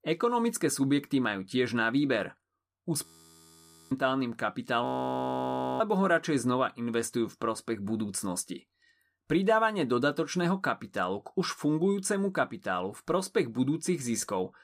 Ekonomické subjekty majú tiež na výber. Uspokoja momentálnym kapitálom alebo ho radšej znova investujú v prospech budúcnosti. Pridávanie dodatočného kapitálu k už fungujúcemu kapitálu v prospech budúcich ziskov